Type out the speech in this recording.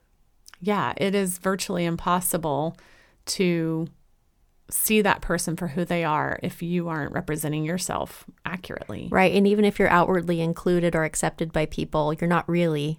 Yeah, it is virtually impossible to see that person for who they are if you aren't representing yourself accurately. Right. And even if you're outwardly included or accepted by people, you're not really